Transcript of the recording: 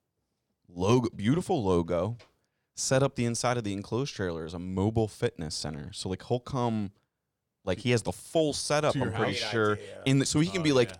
logo beautiful logo, set up the inside of the enclosed trailer as a mobile fitness center. So like he come. Like he has the full setup, I'm pretty house. sure. Idea, yeah. In the, so he can oh, be yeah. like,